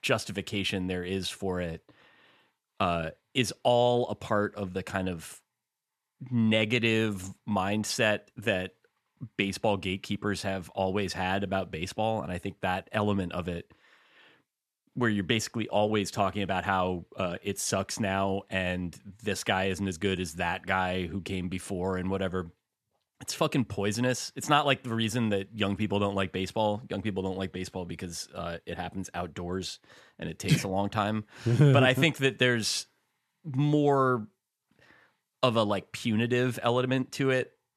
justification there is for it uh, is all a part of the kind of negative mindset that baseball gatekeepers have always had about baseball. And I think that element of it, where you're basically always talking about how uh, it sucks now and this guy isn't as good as that guy who came before and whatever it's fucking poisonous it's not like the reason that young people don't like baseball young people don't like baseball because uh, it happens outdoors and it takes a long time but i think that there's more of a like punitive element to it